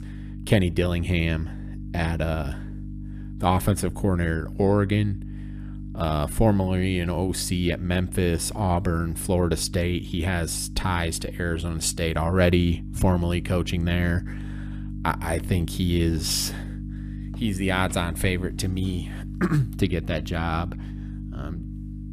kenny dillingham at uh, the offensive corner at oregon uh, formerly an OC at Memphis, Auburn, Florida State. he has ties to Arizona State already formally coaching there. I-, I think he is he's the odds on favorite to me to get that job. Um,